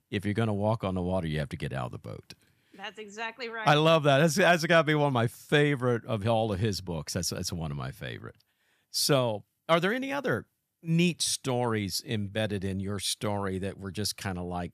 "If you're going to walk on the water, you have to get out of the boat." That's exactly right. I love that. That's, that's got to be one of my favorite of all of his books. That's, that's one of my favorite. So, are there any other neat stories embedded in your story that were just kind of